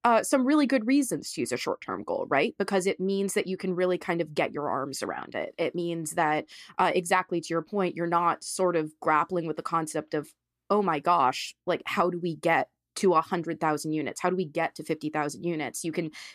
uh, some really good reasons to use a short term goal, right? Because it means that you can really kind of get your arms around it. It means that, uh, exactly to your point, you're not sort of grappling with the concept of oh my gosh, like how do we get to 100,000 units? How do we get to 50,000 units? You can